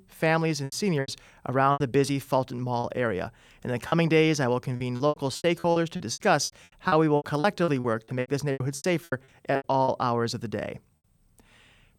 families, and seniors around the busy Fulton Mall area. In the coming days, I will convene local stakeholders to discuss how we will collectively work to make this neighborhood safer at all hours of the day.